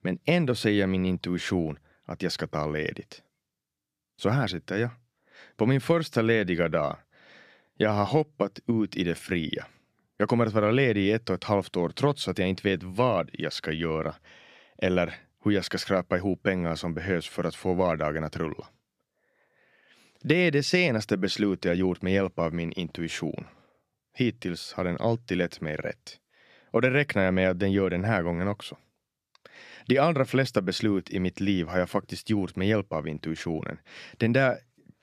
Men ändå säger min intuition att jag ska ta ledigt. Så här sitter jag. På min första lediga dag. Jag har hoppat ut i det fria. Jag kommer att vara ledig i ett och ett halvt år trots att jag inte vet vad jag ska göra. Eller hur jag ska skrapa ihop pengar som behövs för att få vardagen att rulla. Det är det senaste beslutet jag gjort med hjälp av min intuition. Hittills har den alltid lett mig rätt. Och det räknar jag med att den gör den här gången också. De allra flesta beslut i mitt liv har jag faktiskt gjort med hjälp av intuitionen. Den där